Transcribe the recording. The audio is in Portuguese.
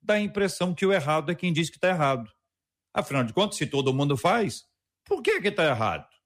dá a impressão que o errado é quem diz que está errado. Afinal de contas, se todo mundo faz, por que que está errado?